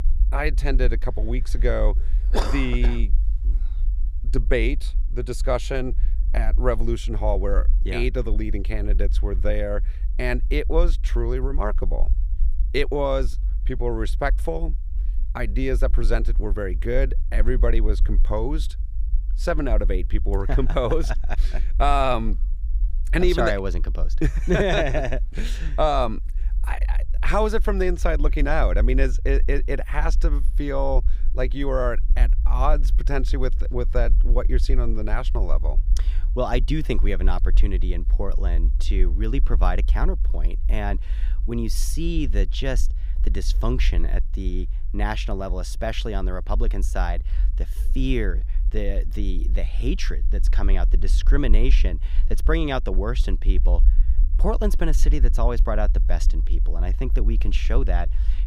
I attended a couple weeks ago the debate, the discussion. At Revolution Hall, where yeah. eight of the leading candidates were there, and it was truly remarkable. It was people were respectful, ideas that presented were very good, everybody was composed. Seven out of eight people were composed. um, and I'm even sorry th- I wasn't composed. um, I, I, how is it from the inside looking out? I mean, is it, it has to feel like you are at odds potentially with with that what you're seeing on the national level? Well, I do think we have an opportunity in Portland to really provide a counterpoint. And when you see the just the dysfunction at the national level, especially on the Republican side, the fear, the the the hatred that's coming out, the discrimination that's bringing out the worst in people, Portland's been a city that's always brought out the best in people, and I think that we can show that